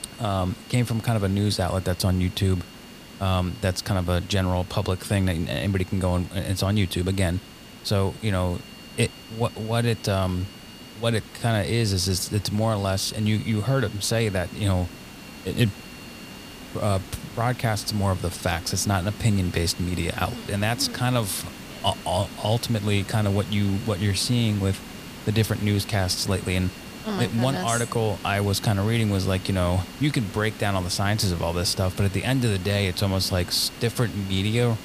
um it came from kind of a news outlet that's on YouTube um, that's kind of a general public thing that anybody can go and it's on YouTube again. So, you know, it, what, what it, um, what it kind of is, is it's more or less, and you, you heard him say that, you know, it, it uh, broadcasts more of the facts. It's not an opinion based media outlet. Mm-hmm. And that's mm-hmm. kind of yeah. ultimately kind of what you, what you're seeing with the different newscasts lately and. Oh one article i was kind of reading was like you know you can break down all the sciences of all this stuff but at the end of the day it's almost like different media